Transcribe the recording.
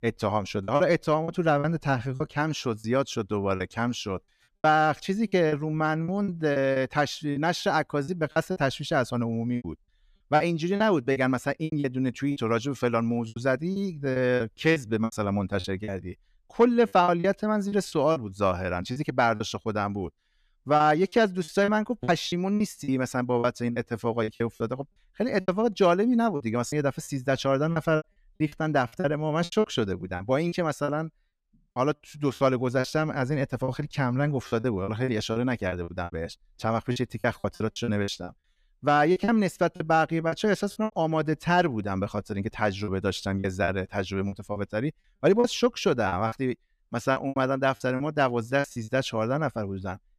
اتهام شده حالا اتهام تو روند تحقیق ها کم شد زیاد شد دوباره کم شد و چیزی که رو منمون تش... نشر عکازی به قصد تشویش اسان عمومی بود و اینجوری نبود بگن مثلا این یه دونه توییت و راجب فلان موضوع زدی کذب به مثلا منتشر کردی کل فعالیت من زیر سوال بود ظاهرا چیزی که برداشت خودم بود و یکی از دوستای من گفت پشیمون نیستی مثلا بابت این اتفاقایی که افتاده خب خیلی اتفاق جالبی نبود دیگه مثلا یه دفعه 13 نفر ریختن دفتر ما و من شک شده بودم با اینکه مثلا حالا دو سال گذشتم از این اتفاق خیلی کمرنگ افتاده بود حالا خیلی اشاره نکرده بودم بهش چند وقت پیش تیکه خاطراتش رو نوشتم و یکم نسبت به بقیه بچه ها احساس کنم آماده تر بودم به خاطر اینکه تجربه داشتم یه ذره تجربه متفاوت تری ولی باز شک شده وقتی مثلا اومدن دفتر ما دوازده سیزده چهارده نفر بودن